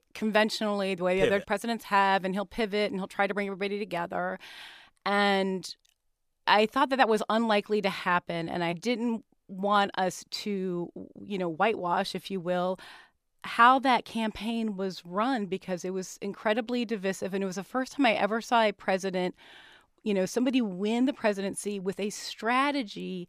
conventionally the way pivot. the other presidents have, and he'll pivot and he'll try to bring everybody together. And I thought that that was unlikely to happen, and I didn't want us to, you know, whitewash, if you will how that campaign was run because it was incredibly divisive and it was the first time I ever saw a president you know somebody win the presidency with a strategy